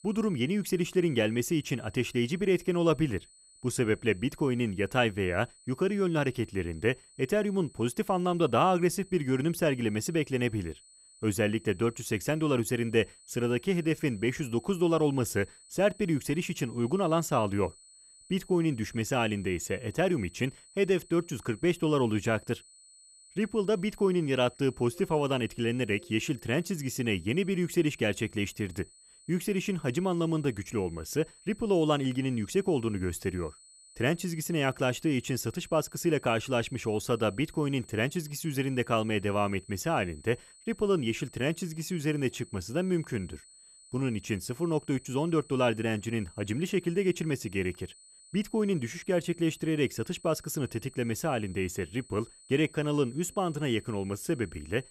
Bu durum yeni yükselişlerin gelmesi için ateşleyici bir etken olabilir. Bu sebeple Bitcoin'in yatay veya yukarı yönlü hareketlerinde Ethereum'un pozitif anlamda daha agresif bir görünüm sergilemesi beklenebilir. Özellikle 480 dolar üzerinde sıradaki hedefin 509 dolar olması sert bir yükseliş için uygun alan sağlıyor. Bitcoin'in düşmesi halinde ise Ethereum için hedef 445 dolar olacaktır da Bitcoin'in yarattığı pozitif havadan etkilenerek yeşil tren çizgisine yeni bir yükseliş gerçekleştirdi. Yükselişin hacim anlamında güçlü olması, Ripple'a olan ilginin yüksek olduğunu gösteriyor. Tren çizgisine yaklaştığı için satış baskısıyla karşılaşmış olsa da Bitcoin'in tren çizgisi üzerinde kalmaya devam etmesi halinde Ripple'ın yeşil tren çizgisi üzerinde çıkması da mümkündür. Bunun için 0.314 dolar direncinin hacimli şekilde geçilmesi gerekir. Bitcoin'in düşüş gerçekleştirerek satış baskısını tetiklemesi halinde ise Ripple, gerek kanalın üst bandına yakın olması sebebiyle,